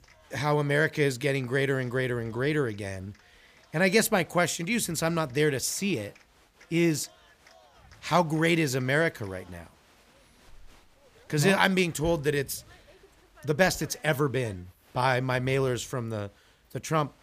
how America is getting greater and greater and greater again and I guess my question to you since I'm not there to see it is how great is America right now? Cuz I'm being told that it's the best it's ever been by my mailers from the the Trump